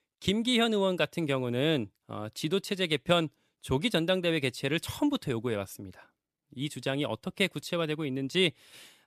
김기현 의원 같은 경우는 어, 지도체제 개편 조기 전당대회 개최를 처음부터 요구해 왔습니다. 이 주장이 어떻게 구체화되고 있는지